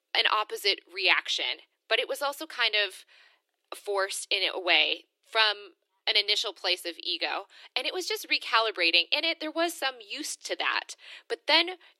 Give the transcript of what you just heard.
and opposite reaction, but it was also kind of forced in a way from an initial place of ego. And it was just recalibrating in it. There was some use to that. But then